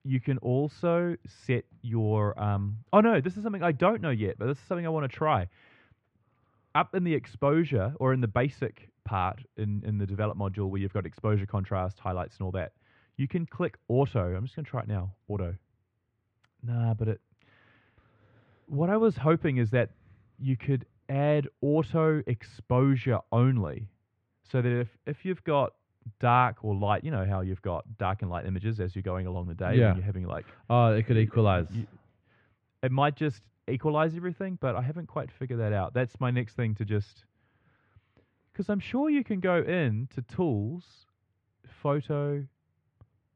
you can also set your. Um, oh no, this is something I don't know yet, but this is something I want to try. Up in the exposure, or in the basic part in, in the develop module, where you've got exposure, contrast, highlights, and all that. You can click auto. I'm just going to try it now. Auto. Nah, but it... What I was hoping is that you could add auto exposure only so that if, if you've got dark or light, you know how you've got dark and light images as you're going along the day and yeah. you're having like... Oh, uh, it could equalize. You, it might just equalize everything, but I haven't quite figured that out. That's my next thing to just... Because I'm sure you can go in to tools, photo...